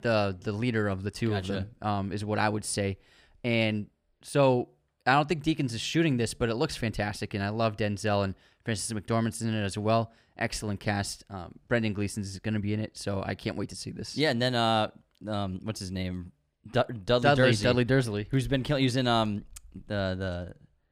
the, the leader of the two gotcha. of them. Um, is what I would say. And so. I don't think Deacon's is shooting this but it looks fantastic and I love Denzel and Francis McDormand's in it as well. Excellent cast. Um, Brendan Gleason's is going to be in it so I can't wait to see this. Yeah and then uh, um, what's his name du- Dudley Dursley. Dur- Dur- Dudley Dursley. Who's been using kill- um the the